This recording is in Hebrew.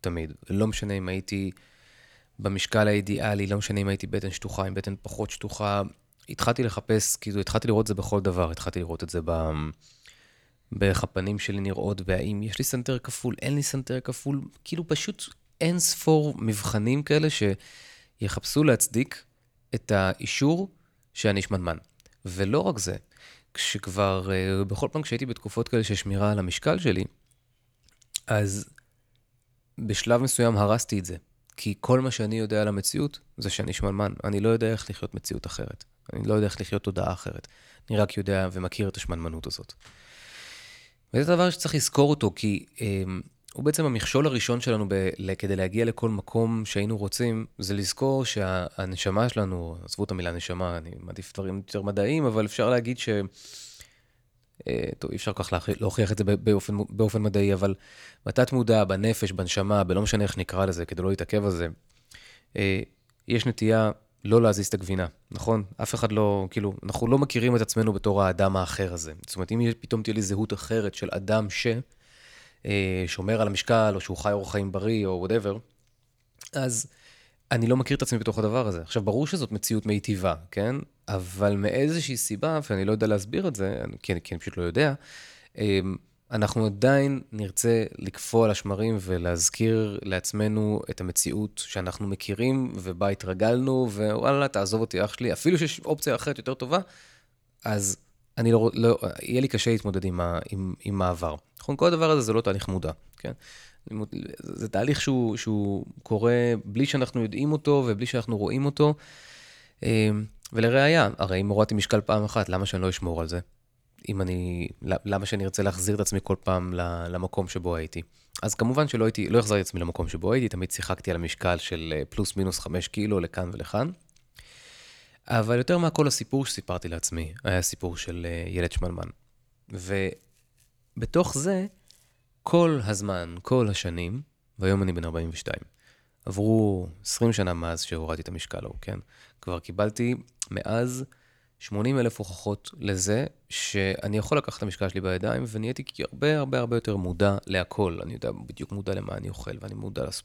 תמיד. לא משנה אם הייתי במשקל האידיאלי, לא משנה אם הייתי בטן שטוחה, אם בטן פחות שטוחה. התחלתי לחפש, כאילו, התחלתי לראות את זה בכל דבר, התחלתי לראות את זה באיך הפנים שלי נראות, והאם יש לי סנטר כפול, אין לי סנטר כפול, כאילו פשוט אין ספור מבחנים כאלה שיחפשו להצדיק את האישור שאני אשמדמן. ולא רק זה, כשכבר, בכל פעם כשהייתי בתקופות כאלה של שמירה על המשקל שלי, אז... בשלב מסוים הרסתי את זה, כי כל מה שאני יודע על המציאות זה שאני שמנמן, אני לא יודע איך לחיות מציאות אחרת, אני לא יודע איך לחיות תודעה אחרת, אני רק יודע ומכיר את השמנמנות הזאת. וזה דבר שצריך לזכור אותו, כי אה, הוא בעצם המכשול הראשון שלנו ב- כדי להגיע לכל מקום שהיינו רוצים, זה לזכור שהנשמה שה- שלנו, עזבו את המילה נשמה, אני מעדיף דברים יותר מדעיים, אבל אפשר להגיד ש... טוב, אי אפשר כל כך להוכיח את זה באופן, באופן מדעי, אבל בתת-מודע, בנפש, בנשמה, בלא משנה איך נקרא לזה, כדי לא להתעכב על זה, יש נטייה לא להזיז את הגבינה, נכון? אף אחד לא, כאילו, אנחנו לא מכירים את עצמנו בתור האדם האחר הזה. זאת אומרת, אם פתאום תהיה לי זהות אחרת של אדם ששומר על המשקל, או שהוא חי אורח חיים בריא, או וואטאבר, אז אני לא מכיר את עצמי בתוך הדבר הזה. עכשיו, ברור שזאת מציאות מיטיבה, כן? אבל מאיזושהי סיבה, ואני לא יודע להסביר את זה, כי כן, אני כן, פשוט לא יודע, אנחנו עדיין נרצה לקפוא על השמרים ולהזכיר לעצמנו את המציאות שאנחנו מכירים ובה התרגלנו, ווואללה, תעזוב אותי אח שלי, אפילו שיש אופציה אחרת יותר טובה, אז אני לא... לא יהיה לי קשה להתמודד עם, ה, עם, עם העבר. נכון, כל הדבר הזה זה לא תהליך מודע, כן? זה תהליך שהוא, שהוא קורה בלי שאנחנו יודעים אותו ובלי שאנחנו רואים אותו. ולראיה, הרי אם הורדתי משקל פעם אחת, למה שאני לא אשמור על זה? אם אני... למה שאני ארצה להחזיר את עצמי כל פעם למקום שבו הייתי? אז כמובן שלא הייתי, לא החזרתי את עצמי למקום שבו הייתי, תמיד שיחקתי על המשקל של פלוס מינוס חמש קילו לכאן ולכאן. אבל יותר מהכל הסיפור שסיפרתי לעצמי היה סיפור של ילד שמדמן. ובתוך זה, כל הזמן, כל השנים, והיום אני בן 42. עברו 20 שנה מאז שהורדתי את המשקל ההוא, כן? כבר קיבלתי מאז 80 אלף הוכחות לזה שאני יכול לקחת את המשקל שלי בידיים ונהייתי הרבה הרבה הרבה יותר מודע להכול. אני יודע בדיוק מודע למה אני אוכל ואני מודע